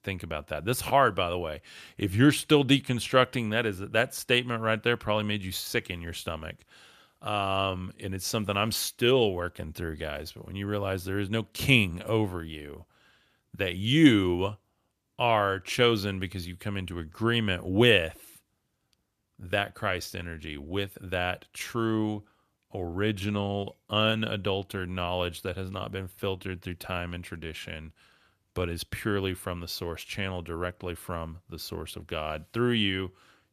Think about that. This hard, by the way. If you're still deconstructing, that is that statement right there probably made you sick in your stomach, um, and it's something I'm still working through, guys. But when you realize there is no king over you, that you are chosen because you come into agreement with that Christ energy, with that true, original, unadulterated knowledge that has not been filtered through time and tradition but is purely from the source, channeled directly from the source of God. Through you,